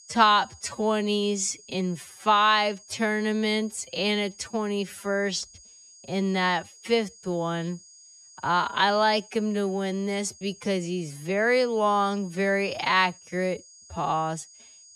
top 20s in five tournaments and a 21st in that fifth one. Uh, I like him to win this because he's very long, very accurate. Pause.